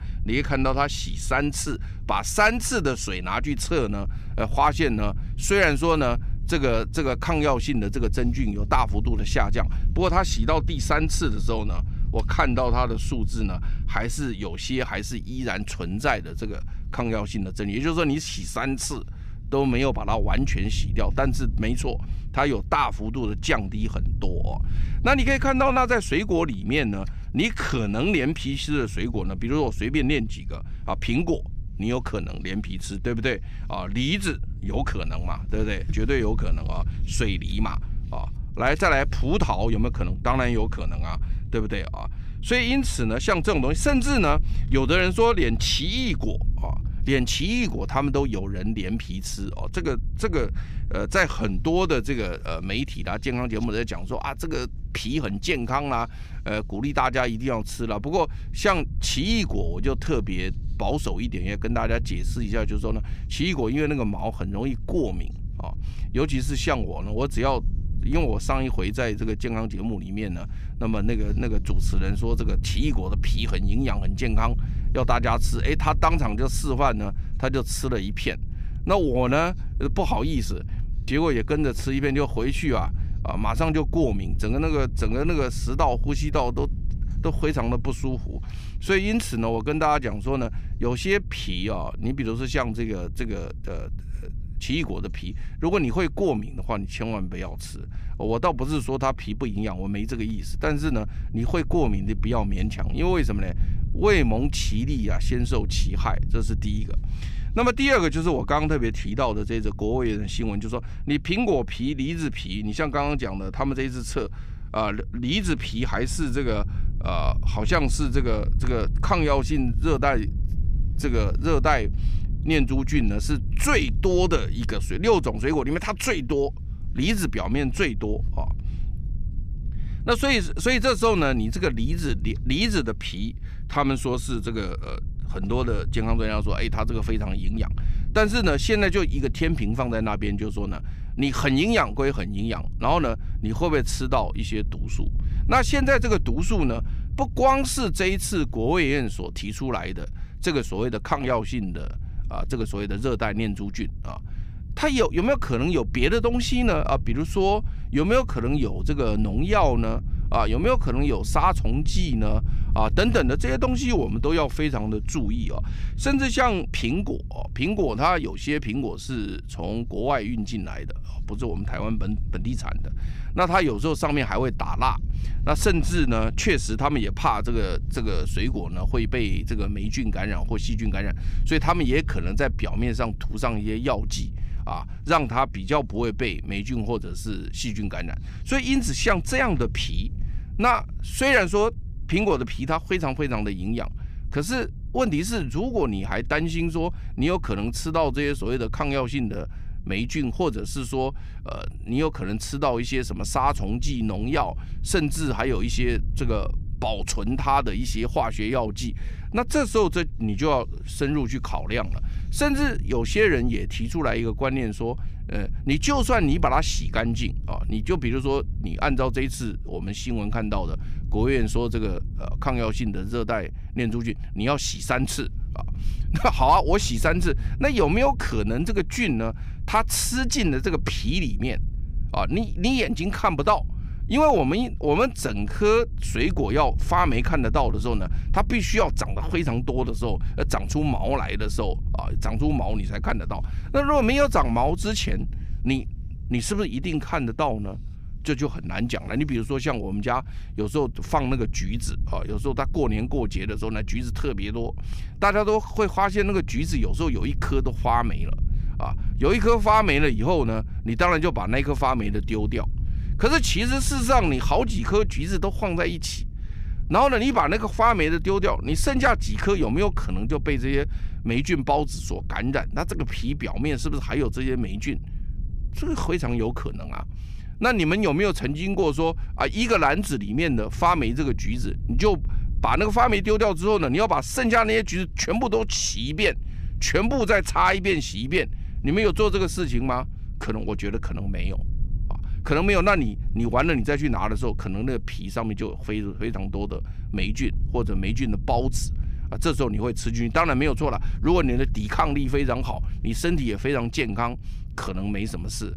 ，你也看到他洗三次，把三次的水拿去测呢，呃，发现呢，虽然说呢，这个这个抗药性的这个真菌有大幅度的下降，不过他洗到第三次的时候呢，我看到他的数字呢，还是有些还是依然存在的这个抗药性的真菌，也就是说，你洗三次。都没有把它完全洗掉，但是没错，它有大幅度的降低很多。那你可以看到，那在水果里面呢，你可能连皮吃的水果呢，比如说我随便念几个啊，苹果，你有可能连皮吃，对不对啊？梨子有可能嘛，对不对？绝对有可能啊，水梨嘛啊，来再来葡萄有没有可能？当然有可能啊，对不对啊？所以因此呢，像这种东西，甚至呢，有的人说连奇异果啊。连奇异果，他们都有人连皮吃哦。这个，这个，呃，在很多的这个呃媒体啦、健康节目在讲说啊，这个皮很健康啦，呃，鼓励大家一定要吃了。不过，像奇异果，我就特别保守一点，也跟大家解释一下，就是说呢，奇异果因为那个毛很容易过敏啊、哦，尤其是像我呢，我只要。因为我上一回在这个健康节目里面呢，那么那个那个主持人说这个奇异果的皮很营养很健康，要大家吃，哎，他当场就示范呢，他就吃了一片，那我呢不好意思，结果也跟着吃一片，就回去啊啊，马上就过敏，整个那个整个那个食道、呼吸道都都非常的不舒服，所以因此呢，我跟大家讲说呢，有些皮啊，你比如说像这个这个呃。奇异果的皮，如果你会过敏的话，你千万不要吃。我倒不是说它皮不营养，我没这个意思。但是呢，你会过敏的，不要勉强。因为为什么呢？未蒙其利啊，先受其害，这是第一个。那么第二个就是我刚刚特别提到的，这个国外的新闻就是、说，你苹果皮、梨子皮，你像刚刚讲的，他们这一次测啊、呃，梨子皮还是这个呃，好像是这个这个抗药性热带这个热带。念珠菌呢是最多的一个水六种水果里面它最多离子表面最多啊、哦，那所以所以这时候呢，你这个梨子梨梨子的皮，他们说是这个呃很多的健康专家说，哎，它这个非常营养，但是呢，现在就一个天平放在那边，就说呢，你很营养归很营养，然后呢，你会不会吃到一些毒素？那现在这个毒素呢，不光是这一次国卫院所提出来的这个所谓的抗药性的。啊，这个所谓的热带念珠菌啊，它有有没有可能有别的东西呢？啊，比如说有没有可能有这个农药呢？啊，有没有可能有杀虫剂呢？啊，等等的这些东西，我们都要非常的注意哦，甚至像苹果，苹果它有些苹果是从国外运进来的，不是我们台湾本本地产的。那它有时候上面还会打蜡。那甚至呢，确实他们也怕这个这个水果呢会被这个霉菌感染或细菌感染，所以他们也可能在表面上涂上一些药剂啊，让它比较不会被霉菌或者是细菌感染。所以因此像这样的皮。那虽然说苹果的皮它非常非常的营养，可是问题是，如果你还担心说你有可能吃到这些所谓的抗药性的霉菌，或者是说呃你有可能吃到一些什么杀虫剂、农药，甚至还有一些这个。保存它的一些化学药剂，那这时候这你就要深入去考量了。甚至有些人也提出来一个观念说，呃，你就算你把它洗干净啊，你就比如说你按照这一次我们新闻看到的，国务院说这个呃抗药性的热带念珠菌，你要洗三次啊、哦。那好啊，我洗三次，那有没有可能这个菌呢，它吃进了这个皮里面啊、哦，你你眼睛看不到？因为我们一我们整颗水果要发霉看得到的时候呢，它必须要长得非常多的时候，呃，长出毛来的时候啊，长出毛你才看得到。那如果没有长毛之前，你你是不是一定看得到呢？这就,就很难讲了。你比如说像我们家有时候放那个橘子啊，有时候在过年过节的时候呢，橘子特别多，大家都会发现那个橘子有时候有一颗都发霉了啊，有一颗发霉了以后呢，你当然就把那颗发霉的丢掉。可是，其实事实上，你好几颗橘子都放在一起，然后呢，你把那个发霉的丢掉，你剩下几颗有没有可能就被这些霉菌孢子所感染？那这个皮表面是不是还有这些霉菌？这个非常有可能啊。那你们有没有曾经过说啊，一个篮子里面的发霉这个橘子，你就把那个发霉丢掉之后呢，你要把剩下那些橘子全部都洗一遍，全部再擦一遍、洗一遍，你们有做这个事情吗？可能我觉得可能没有。可能没有，那你你完了，你再去拿的时候，可能那个皮上面就有非非常多的霉菌或者霉菌的孢子啊，这时候你会吃菌，当然没有错了。如果你的抵抗力非常好，你身体也非常健康，可能没什么事